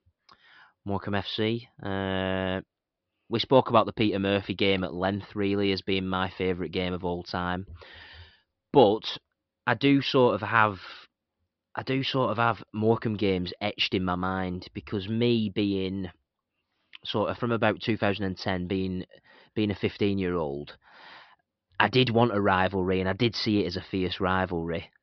Morecambe FC. Uh, we spoke about the Peter Murphy game at length, really, as being my favourite game of all time. But I do sort of have. I do sort of have Morecambe games etched in my mind because me being sort of from about 2010 being being a 15 year old I did want a rivalry and I did see it as a fierce rivalry.